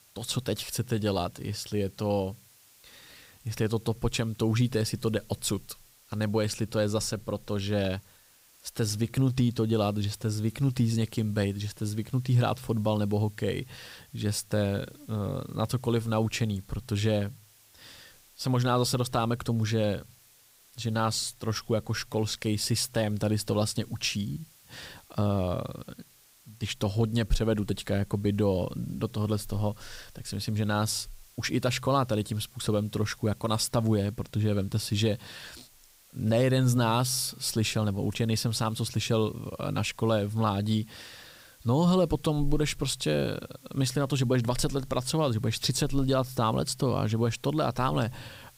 to, co teď chcete dělat, jestli je to jestli je to, to, po čem toužíte, jestli to jde odsud. A nebo jestli to je zase proto, že jste zvyknutý to dělat, že jste zvyknutý s někým bejt, že jste zvyknutý hrát fotbal nebo hokej, že jste uh, na cokoliv naučený, protože se možná zase dostáváme k tomu, že, že nás trošku jako školský systém tady to vlastně učí. Uh, když to hodně převedu teďka jakoby do, do tohohle z toho, tak si myslím, že nás už i ta škola tady tím způsobem trošku jako nastavuje, protože vemte si, že nejeden z nás slyšel, nebo určitě nejsem sám, co slyšel na škole v mládí, no ale potom budeš prostě myslet na to, že budeš 20 let pracovat, že budeš 30 let dělat tamhle to a že budeš tohle a tamhle.